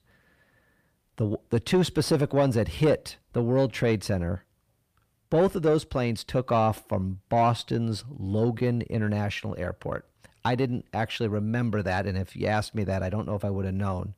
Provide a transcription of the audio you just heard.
the two specific ones that hit the world trade center both of those planes took off from boston's logan international airport i didn't actually remember that and if you asked me that i don't know if i would have known